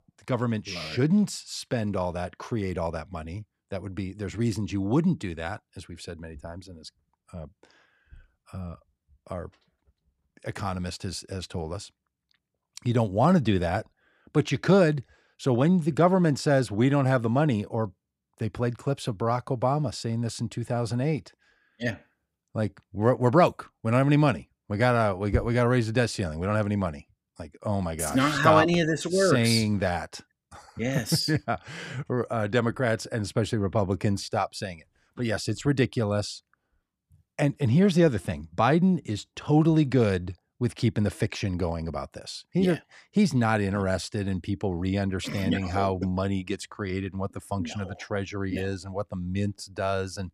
The government shouldn't spend all that. Create all that money." That would be. There's reasons you wouldn't do that, as we've said many times, and as uh, uh, our economist has has told us. You don't want to do that, but you could. So when the government says we don't have the money, or they played clips of Barack Obama saying this in 2008, yeah, like we're we're broke. We don't have any money. We gotta we got we gotta raise the debt ceiling. We don't have any money. Like oh my god, not how any of this works. Saying that. Yes. yeah. uh, Democrats and especially Republicans stop saying it. But yes, it's ridiculous. And, and here's the other thing Biden is totally good with keeping the fiction going about this. He, yeah. He's not interested in people re understanding no. how money gets created and what the function no. of the Treasury yeah. is and what the mint does and